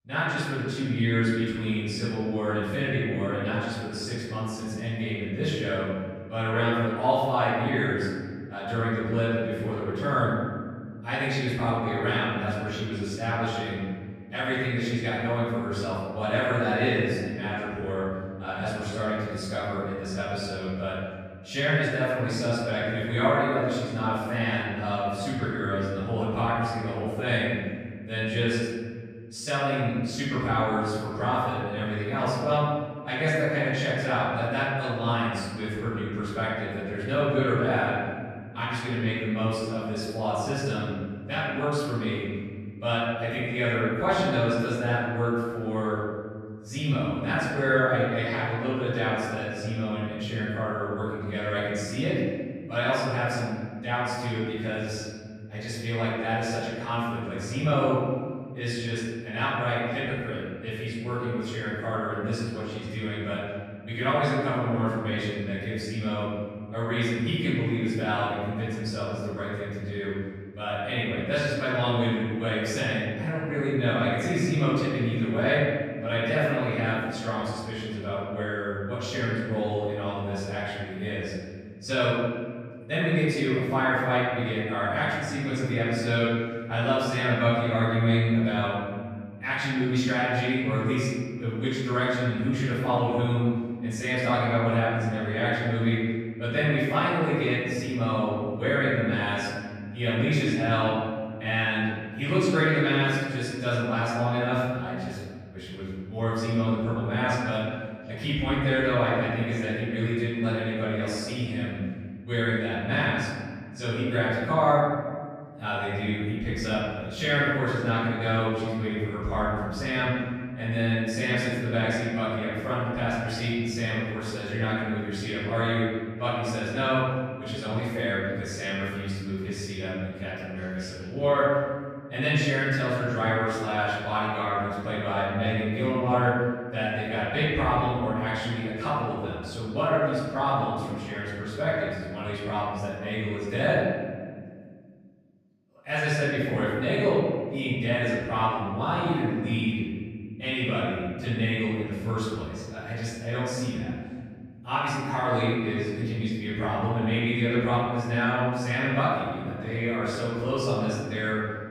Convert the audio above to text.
not just for the two years between Civil War and Infinity War, and not just for the six months since Endgame in this show, but around for all five years uh, during the blip and before the return. I think she was probably around, and that's where she was establishing. Everything that she's got going for herself, whatever that is in Madripoor, uh, as we're starting to discover in this episode. But Sharon is definitely suspect. And if we already know that she's not a fan of superheroes and the whole hypocrisy of the whole thing, then just selling superpowers for profit and everything else, well, I guess that kind of checks out that that aligns with her new perspective that there's no good or bad. I'm just going to make the most of this flawed system. That works for me. But I think the other question, though, is does that work for Zemo? And that's where I, I have a little bit of doubts that Zemo and, and Sharon Carter are working together. I can see it, but I also have some doubts to it because I just feel like that is such a conflict. Like Zemo is just an outright hypocrite if he's working with Sharon Carter and this is what she's doing. But we can always uncover more information that gives Zemo a reason he can believe is valid and convince himself is the right thing to do but anyway that's just my long-winded way of saying i don't really know i could see zemo tipping either way but i definitely have strong suspicions about where what sharon's role in all of this actually is so then we get to a firefight we get our action sequence of the episode i love sam and bucky arguing about action movie strategy or at least which direction and who should have followed whom and sam's talking about what happens in every action movie but then we finally get zemo wearing the mask he unleashes hell and he looks great in the mask just doesn't last long enough i just wish it was more of zemo in the purple mask but yeah. a key point there though I, I think is that he really didn't let anybody else see him wearing that mask so he grabs a car uh, they do he picks up uh, sharon of course is not going to go she's waiting for her pardon from sam and then sam sits in the back seat bucky up front in the passenger seat and sam of course says you're not going to move your seat up are you bucky says no which is only fair because Sam refused to move his seat up in Captain America Civil War. And then Sharon tells her driver slash bodyguard, who's played by Megan Gillenwater, that they've got a big problem or actually a couple of them. So what are these problems from Sharon's perspectives? Is one of these problems that Nagel is dead? As I said before, if Nagel being dead is a problem, why even lead anybody to Nagel in the first place? I just I don't see that. Obviously Carly is continues to be a problem and maybe the other problem is now Sam and Bucky and that they are so close on this that they're